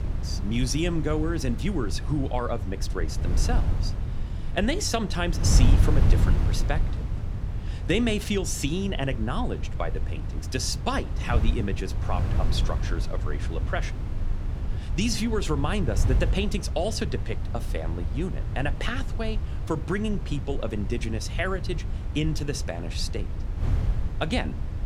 museum goers and viewers who are of mixed race themselves. And they sometimes see from a different perspective. They may feel seen and acknowledged by the paintings, despite how the images propped up structures of racial oppression. These viewers remind us that the paintings also depict a family unit and a pathway for bringing people of indigenous heritage into the Spanish state. Again,